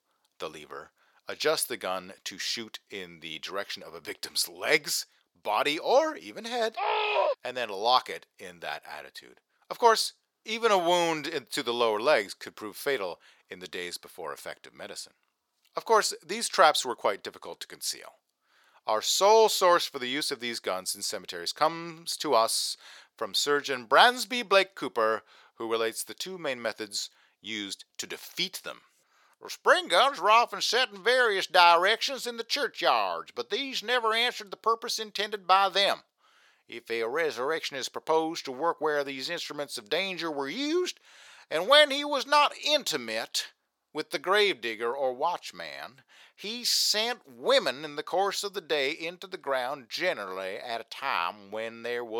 the lever, adjust the gun to shoot in the direction of a victim's legs, body, or even head, and then lock it in that attitude. Of course, even a wound to the lower legs could prove fatal in the days before effective medicine of course these traps were quite difficult to conceal our sole source for the use of these guns in cemeteries comes to us from surgeon bransby blake cooper who relates the two main methods used to defeat them. Well, spring guns were often set in various directions in the churchyards but these never answered the purpose intended by them. If a resurrection is proposed to work where these instruments of danger were used and when he was not intimate with the grave digger or watchman he sent women in the course of the day into the ground generally at a time when there